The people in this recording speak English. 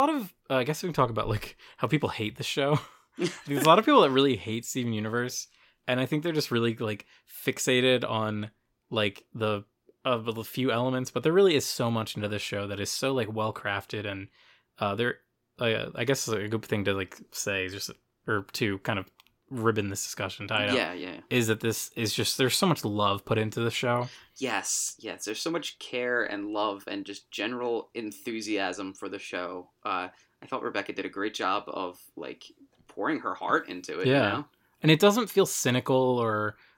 of uh, i guess we can talk about like how people hate the show there's a lot of people that really hate steven universe and i think they're just really like fixated on like the of uh, the few elements but there really is so much into this show that is so like well crafted and uh they're I guess a good thing to like say, just or to kind of ribbon this discussion, tie yeah, yeah, yeah. Is that this is just there's so much love put into the show. Yes, yes. There's so much care and love and just general enthusiasm for the show. Uh, I thought Rebecca did a great job of like pouring her heart into it. Yeah, you know? and it doesn't feel cynical or